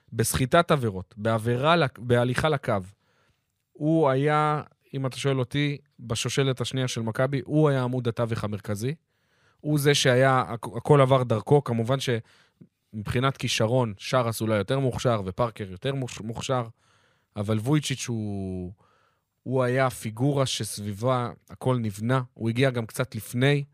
בסחיטת עבירות, בעבירה, בהליכה לקו. הוא היה, אם אתה שואל אותי, בשושלת השנייה של מכבי, הוא היה עמוד התווך המרכזי. הוא זה שהיה, הכל עבר דרכו, כמובן ש... מבחינת כישרון, שרס אולי יותר מוכשר, ופרקר יותר מוכשר. אבל וויצ'יץ' הוא... הוא היה פיגורה שסביבה הכל נבנה. הוא הגיע גם קצת לפני,